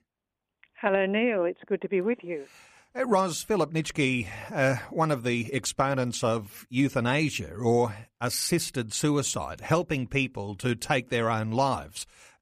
Hello, Neil. It's good to be with you. Ros Philip Nitschke, uh, one of the exponents of euthanasia or assisted suicide, helping people to take their own lives.